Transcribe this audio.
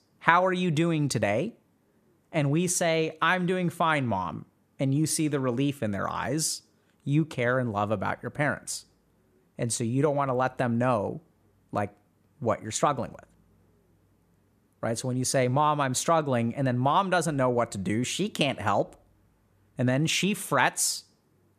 "How are you doing today?" and we say, "I'm doing fine, Mom," and you see the relief in their eyes, you care and love about your parents. And so you don't want to let them know like what you're struggling with. Right? So when you say, "Mom, I'm struggling," and then mom doesn't know what to do, she can't help. And then she frets